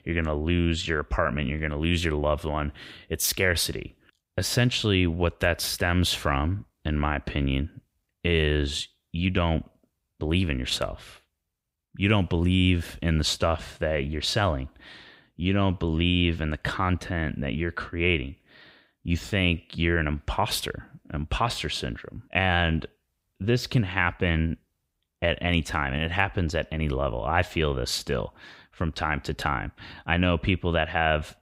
you're going to lose your apartment you're going to lose your loved one it's scarcity essentially what that stems from in my opinion is you don't believe in yourself you don't believe in the stuff that you're selling. You don't believe in the content that you're creating. You think you're an imposter, imposter syndrome. And this can happen at any time, and it happens at any level. I feel this still from time to time. I know people that have